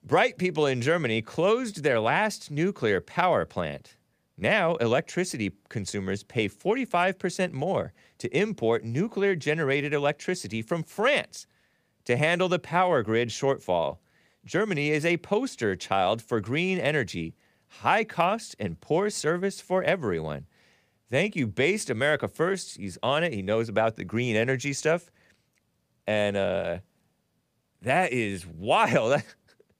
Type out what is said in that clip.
bright people in germany closed their last nuclear power plant now, electricity consumers pay 45% more to import nuclear generated electricity from France to handle the power grid shortfall. Germany is a poster child for green energy, high cost and poor service for everyone. Thank you, Based America First. He's on it, he knows about the green energy stuff. And uh, that is wild.